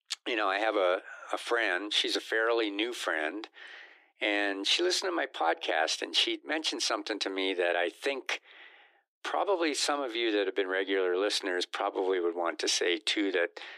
you know I have a A friend, she's a fairly new friend, and she listened to my podcast and she mentioned something to me that I think probably some of you that have been regular listeners probably would want to say too that